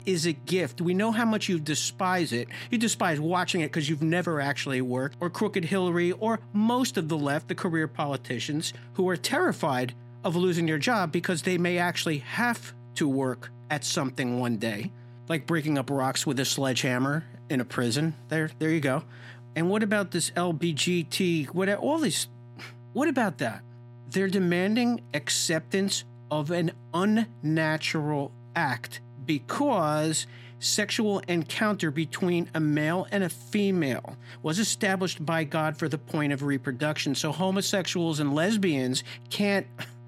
is a gift. We know how much you despise it. You despise watching it because you've never actually worked, or Crooked Hillary, or most of the left, the career politicians who are terrified of losing their job because they may actually have to work at something one day, like breaking up rocks with a sledgehammer in a prison. There, there you go. And what about this LBGT? What all these What about that? They're demanding acceptance of an unnatural act because sexual encounter between a male and a female was established by God for the point of reproduction. So homosexuals and lesbians can't